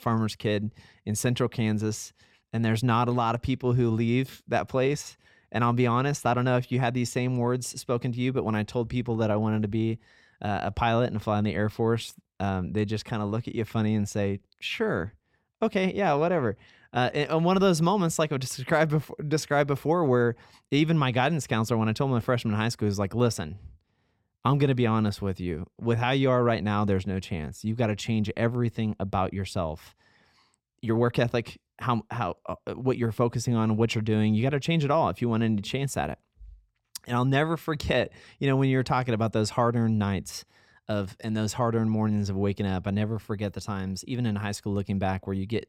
farmer's kid in central kansas and there's not a lot of people who leave that place. And I'll be honest, I don't know if you had these same words spoken to you, but when I told people that I wanted to be uh, a pilot and fly in the Air Force, um, they just kind of look at you funny and say, sure, okay, yeah, whatever. Uh, and, and one of those moments, like I described before, described before, where even my guidance counselor, when I told my freshman in high school, is like, listen, I'm going to be honest with you. With how you are right now, there's no chance. You've got to change everything about yourself your work ethic, how, how, uh, what you're focusing on, what you're doing, you got to change it all if you want any chance at it. And I'll never forget, you know, when you're talking about those hard earned nights of, and those hard earned mornings of waking up, I never forget the times, even in high school, looking back where you get,